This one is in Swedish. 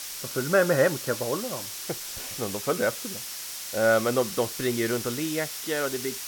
De följde med mig hem, kan jag behålla dem? de följde efter mig. Men de, de springer ju runt och leker och det blir